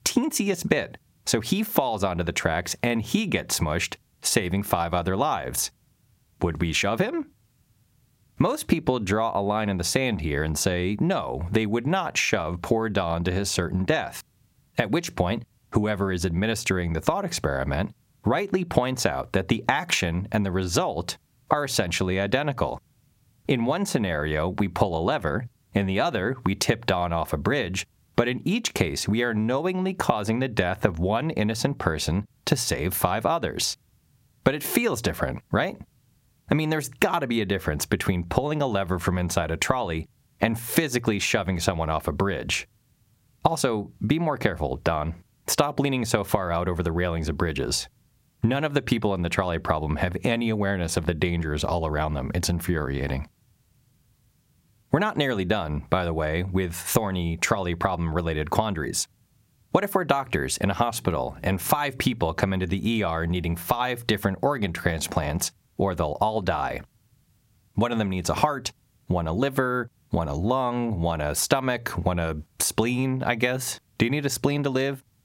teensiest bit so he falls onto the tracks and he gets smushed, saving five other lives. Would we shove him? Most people draw a line in the sand here and say no, they would not shove poor Don to his certain death. At which point, whoever is administering the thought experiment rightly points out that the action and the result are essentially identical. In one scenario, we pull a lever, in the other, we tip Don off a bridge, but in each case, we are knowingly causing the death of one innocent person to save five others. But it feels different, right? I mean, there's gotta be a difference between pulling a lever from inside a trolley and physically shoving someone off a bridge. Also, be more careful, Don. Stop leaning so far out over the railings of bridges. None of the people in the trolley problem have any awareness of the dangers all around them. It's infuriating. We're not nearly done, by the way, with thorny trolley problem related quandaries. What if we're doctors in a hospital and five people come into the ER needing five different organ transplants or they'll all die? One of them needs a heart, one a liver, one a lung, one a stomach, one a spleen, I guess. Do you need a spleen to live?